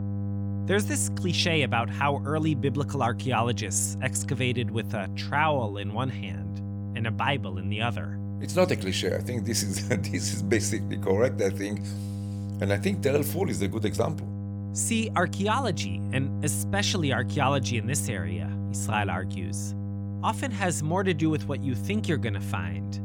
There's this cliche about how early biblical archaeologists excavated with a trowel in one hand and a bible in the other. It's not a cliche. I think this is this is basically correct, I think. And I think Ful is a good example. See, archaeology, and especially archaeology in this area, Israel argues, often has more to do with what you think you're going to find